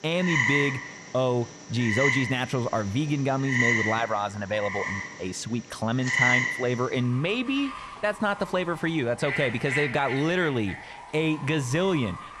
and the big ogs ogs naturals are vegan gummies made with live rosin available in a sweet clementine flavor and maybe that's not the flavor for you that's okay because they've got literally a gazillion